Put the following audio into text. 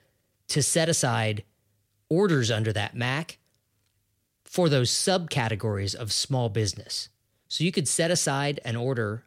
to set aside orders under that MAC for those subcategories of small business. So you could set aside an order